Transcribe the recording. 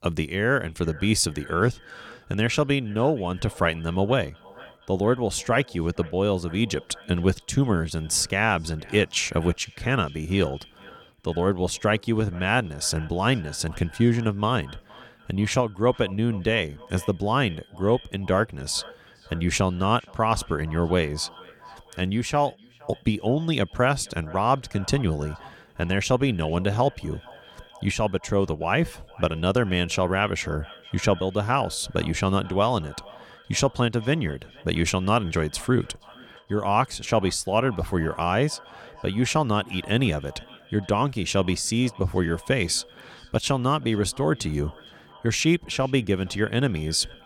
of the air and for the beasts of the earth, and there shall be no one to frighten them away. The Lord will strike you with the boils of Egypt, and with tumors and scabs and itch, of which you cannot be healed. The Lord will strike you with madness and blindness and confusion of mind. And you shall grope at noonday, as the blind grope in darkness, and you shall not prosper in your ways. And you shall be only oppressed and robbed continually, and there shall be no one to help you. You shall betroth a wife, but another man shall ravish her. You shall build a house, but you shall not dwell in it. You shall plant a vineyard, but you shall not enjoy its fruit. Your ox shall be slaughtered before your eyes, but you shall not eat any of it. Your donkey shall be seized before your face, but shall not be restored to you. Your sheep shall be given to your enemies,